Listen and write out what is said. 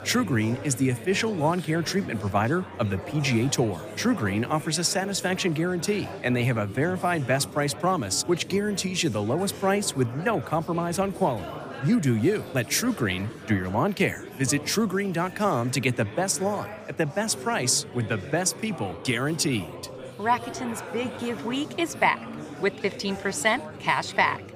True green is the official lawn care treatment provider of the PGA Tour. True green offers a satisfaction guarantee, and they have a verified best price promise, which guarantees you the lowest price with no compromise on quality. You do you. Let TrueGreen do your lawn care. Visit truegreen.com to get the best lawn at the best price with the best people guaranteed. Rakuten's Big Give Week is back with 15% cash back.